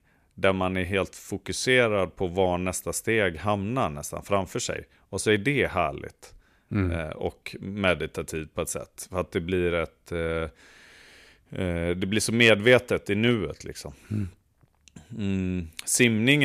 Där man är helt fokuserad på var nästa steg hamnar nästan. Framför sig. Och så är det härligt. Mm. Och meditativt på ett sätt. För att det blir, ett, det blir så medvetet i nuet. Liksom. Mm. Mm.